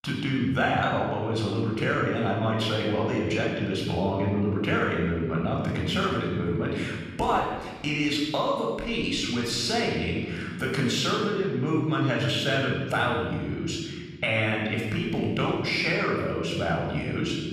to do that, although as a libertarian, I might say, well, the Objectivists belong in the libertarian movement, not the conservative movement. But it is of a piece with saying the conservative movement has a set of values and if people don't share those values